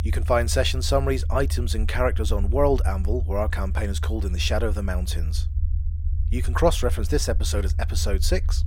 You can find session summaries, items, and characters on World Anvil, where our campaign is called In the Shadow of the Mountains. You can cross reference this episode as Episode 6.